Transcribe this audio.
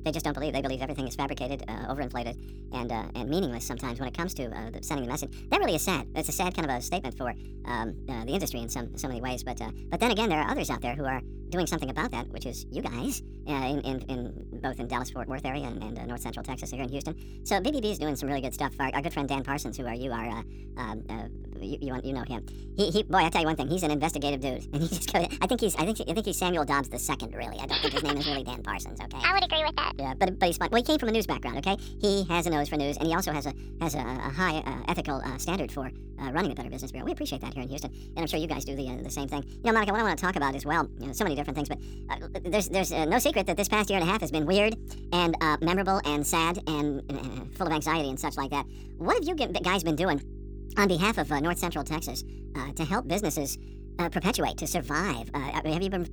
They just don't believe. They believe everything is fabricated, uh, overinflated, and uh, and meaningless. Sometimes when it comes to uh, the sending the message, that really is sad. It's a sad kind of a statement for um, uh, the industry in some so many ways. But uh, but then again, there are others out there who are. Doing something about that, which is you guys, uh, in in in both in Dallas-Fort Worth area and, and uh, North Central Texas here in Houston, so BBB is doing some really good stuff. Our, our good friend Dan Parsons, who are you are, uh, uh, uh, you you want you know him. He, he, boy! I tell you one thing. He's an investigative dude, and he just goes. I think he's I think I think he's Samuel Dobbs the second. Really, I don't think his name is really Dan Parsons. Okay, I would agree with that. Yeah, but but he's fun. Well, he came from a news background. Okay, he has a nose for news, and he also has a has a, a high uh, ethical uh, standard for. Uh, running the Better Business Bureau, we appreciate that here in Houston, and I'm sure you guys do the uh, the same thing. You know, Monica, what I want to talk about as well, you know, so many different things, but uh, there's there's uh, no secret that this past year and a half has been weird, and uh, memorable, and sad, and uh, full of anxiety and such like that. What have you guys been doing on behalf of uh, North Central Texas uh, to help businesses? Uh, perpetuate, to survive. Uh, have you been